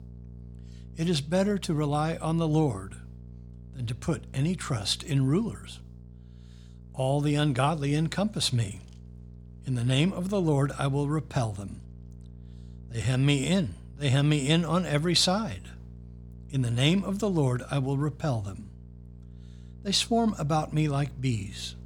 It is better to rely on the Lord than to put any trust in rulers. All the ungodly encompass me. In the name of the Lord I will repel them. They hem me in. They hem me in on every side. In the name of the Lord, I will repel them. They swarm about me like bees.